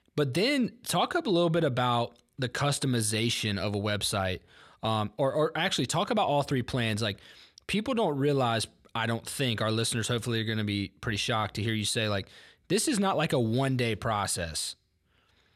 but then talk up a little bit about the customization of a website um or or actually talk about all three plans like people don't realize i don't think our listeners hopefully are going to be pretty shocked to hear you say like this is not like a one day process